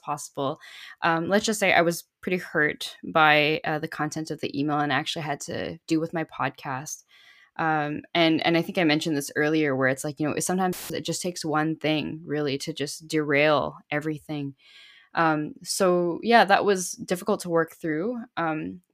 possible, um, let's just say I was pretty hurt by uh, the content of the email, and actually had to do with my podcast. Um, and and I think I mentioned this earlier, where it's like you know sometimes it just takes one thing really to just derail everything. Um, so yeah that was difficult to work through um,